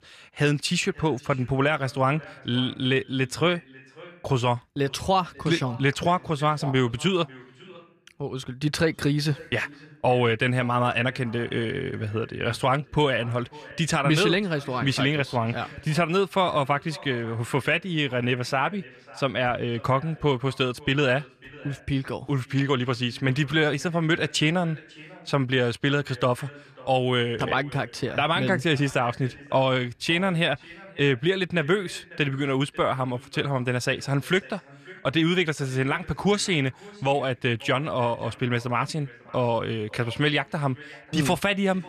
havde en t-shirt på fra den populære restaurant, Le, Le Trø. Croissant. Le Trois Croissant. Le Trois Croissant, som jo oh. betyder... Oh, Undskyld, de tre krise. Ja. Og øh, den her meget, meget anerkendte øh, hvad hedder det, restaurant på Anholdt. De tager derned... Michelin-restaurant. Michelin-restaurant. Ja. De tager der ned for at faktisk øh, få fat i René Wasabi, som er øh, kokken på, på stedet spillet af... Ulf Pilgaard. Ulf Pilgaard, lige præcis. Men de bliver i stedet for mødt af tjeneren, som bliver spillet af Kristoffer. Der øh, er karakterer. Der er mange men... karakterer i sidste afsnit. Og tjeneren her... Øh, bliver lidt nervøs, da de begynder at udspørge ham og fortælle ham om den her sag, så han flygter. Og det udvikler sig til en lang parkour hvor hvor øh, John og, og spilmester Martin og øh, Kasper Smil jagter ham. De mm. får fat i ham,